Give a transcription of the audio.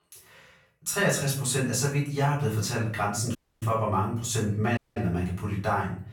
63 er så vidt jeg er blevet fortalt grænsen for, hvor mange procent mandler man kan putte i dejen,